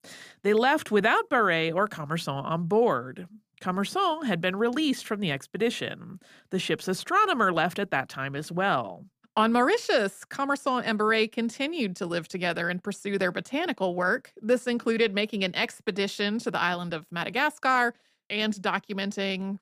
They left without Barret or Commerson on board. Commerson had been released from the expedition. The ship's astronomer left at that time as well. On Mauritius, Commerson and Beret continued to live together and pursue their botanical work. This included making an expedition to the island of Madagascar and documenting